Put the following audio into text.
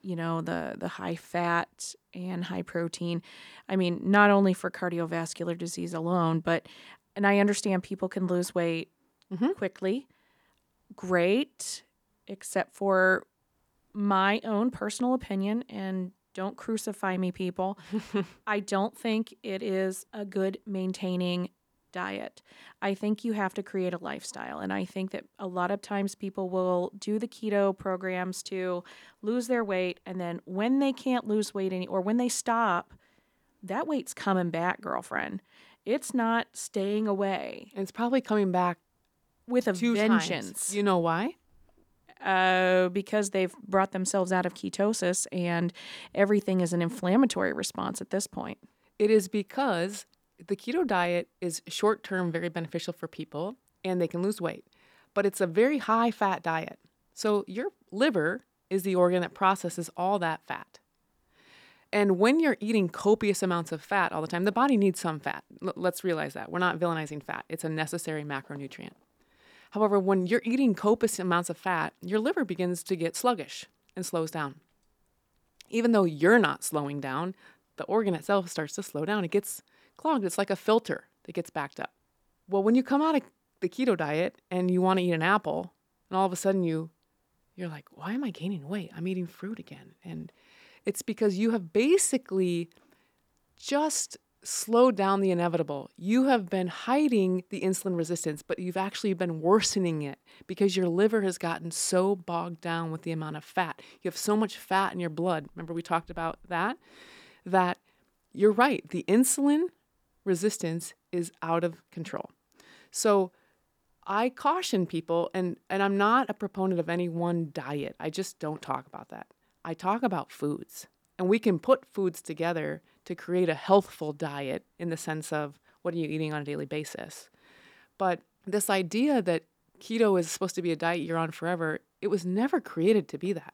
you know the the high fat and high protein. I mean, not only for cardiovascular disease alone, but and I understand people can lose weight mm-hmm. quickly. Great, except for my own personal opinion and don't crucify me people. I don't think it is a good maintaining diet. I think you have to create a lifestyle. And I think that a lot of times people will do the keto programs to lose their weight and then when they can't lose weight any or when they stop, that weight's coming back, girlfriend. It's not staying away. And it's probably coming back with a two vengeance. Times. You know why? Uh, because they've brought themselves out of ketosis and everything is an inflammatory response at this point. It is because the keto diet is short term, very beneficial for people and they can lose weight. But it's a very high fat diet. So your liver is the organ that processes all that fat and when you're eating copious amounts of fat all the time the body needs some fat L- let's realize that we're not villainizing fat it's a necessary macronutrient however when you're eating copious amounts of fat your liver begins to get sluggish and slows down even though you're not slowing down the organ itself starts to slow down it gets clogged it's like a filter that gets backed up well when you come out of the keto diet and you want to eat an apple and all of a sudden you you're like why am i gaining weight i'm eating fruit again and it's because you have basically just slowed down the inevitable. You have been hiding the insulin resistance, but you've actually been worsening it because your liver has gotten so bogged down with the amount of fat. You have so much fat in your blood. Remember, we talked about that? That you're right. The insulin resistance is out of control. So I caution people, and, and I'm not a proponent of any one diet, I just don't talk about that. I talk about foods and we can put foods together to create a healthful diet in the sense of what are you eating on a daily basis. But this idea that keto is supposed to be a diet you're on forever, it was never created to be